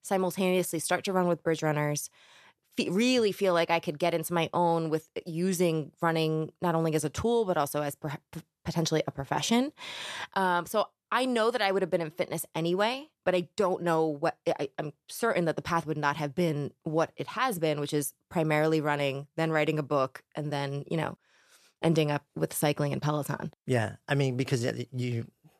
simultaneously, start to run with bridge runners, really feel like I could get into my own with using running not only as a tool but also as perhaps. Potentially a profession, um, so I know that I would have been in fitness anyway. But I don't know what I, I'm certain that the path would not have been what it has been, which is primarily running, then writing a book, and then you know, ending up with cycling and Peloton. Yeah, I mean, because you